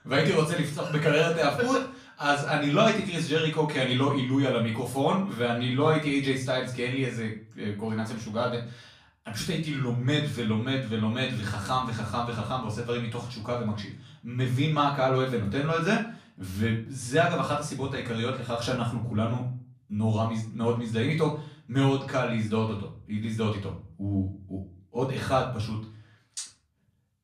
והייתי רוצה לפצוח בקריירת היאבקות, אז אני לא הייתי קריס ג'ריקו כי אני לא עילוי על המיקרופון, ואני לא הייתי אי.ג'יי סטיילס כי אין לי איזה קורדינציה משוגעת. אני פשוט הייתי לומד ולומד ולומד, וחכם וחכם וחכם, וחכם ועושה דברים מתוך תשוקה ומקשיב. מבין מה הקהל אוהב ונותן לו את זה, וזה אגב אחת הסיבות העיקריות לכך שאנחנו כולנו נורא מז... מאוד מזדהים איתו. מאוד קל להזדהות איתו. הוא... הוא... עוד אחד פשוט...